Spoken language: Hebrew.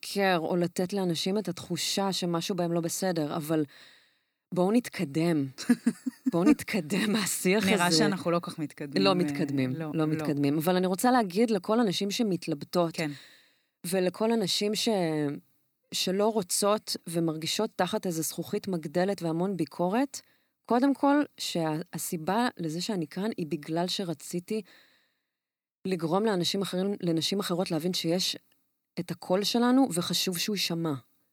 או לתת לאנשים את התחושה שמשהו בהם לא בסדר, אבל... בואו נתקדם, בואו נתקדם, מהשיח הזה. נראה שאנחנו לא כך מתקדמים. לא מתקדמים, לא מתקדמים. אבל אני רוצה להגיד לכל הנשים שמתלבטות, ולכל הנשים שלא רוצות ומרגישות תחת איזו זכוכית מגדלת והמון ביקורת, קודם כל, שהסיבה לזה שאני כאן היא בגלל שרציתי לגרום לנשים אחרות להבין שיש את הקול שלנו וחשוב שהוא יישמע.